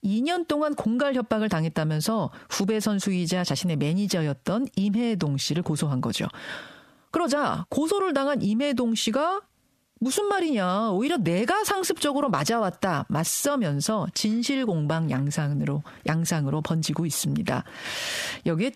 2년 동안 공갈 협박을 당했다면서 후배 선수이자 자신의 매니저였던 임해동 씨를 고소한 거죠. 그러자, 고소를 당한 임혜동 씨가 무슨 말이냐. 오히려 내가 상습적으로 맞아왔다. 맞서면서 진실공방 양상으로, 양상으로 번지고 있습니다. 여기에